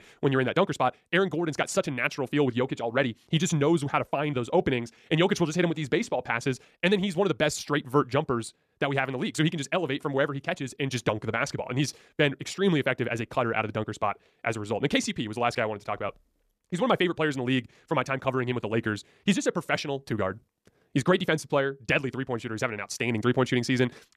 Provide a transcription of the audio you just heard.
when you're in that dunker spot. Aaron Gordon's got such a natural feel with Jokic already. He just knows how to find those openings. And Jokic will just hit him with these baseball passes. And then he's one of the best straight vert jumpers. That we have in the league. So he can just elevate from wherever he catches and just dunk the basketball. And he's been extremely effective as a cutter out of the dunker spot as a result. And then KCP was the last guy I wanted to talk about. He's one of my favorite players in the league from my time covering him with the Lakers. He's just a professional two guard. He's a great defensive player, deadly three point shooter. He's having an outstanding three point shooting season.